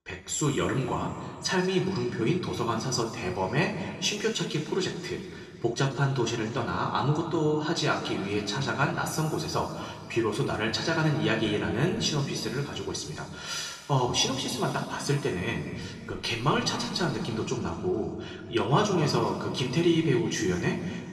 백수 여름과 삶이 물음표인 도서관 사서 대범의 쉼표 찾기 프로젝트 복잡한 도시를 떠나 아무것도 하지 않기 위해 찾아간 낯선 곳에서 비로소 나를 찾아가는 이야기라는 시놉시스를 가지고 있습니다. 어, 시놉시스만 딱 봤을 때는 그 갯마을 차차차한 느낌도 좀 나고 영화 중에서 그 김태리 배우 주연의